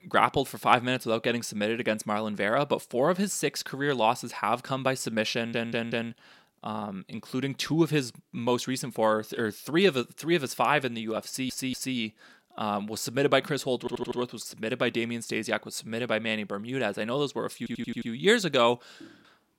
grappled for five minutes without getting submitted against Marlon Vera, but four of his six career losses have come by submission, um, including two of his most recent four or three of three of his five in the UFC. Um, was submitted by Chris Holdsworth, was submitted by Damian Stasiak, was submitted by Manny Bermudez. I know those were a few years ago,